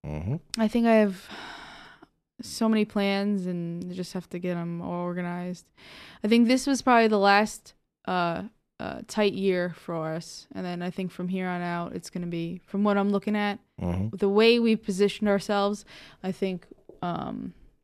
I think I have so many plans and you just have to get them all organized. I think this was probably the last. uh A tight year for us, and then I think from here on out, it's going to be. From what I'm looking at, Mm -hmm. the way we've positioned ourselves, I think um,